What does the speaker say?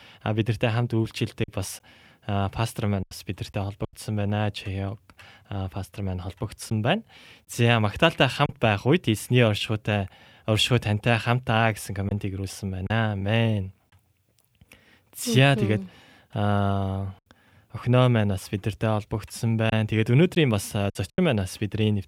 бидэртэй хамт үйлчэлдэг бас а пастер маныас бидэртэй холбогдсон байна аа чи пастер ман холбогдсон байна за магталтай хамт байх уу тийсни оршуудаа оршууд тантай хамт аа гэсэн комментиг рүүсэн байна аа аа чи яа тийгээд аа Өгнөө майнаас бидэртэй олбогцсон байна. Тэгээд өнөөдрийм бас зочин майнаас бидрийг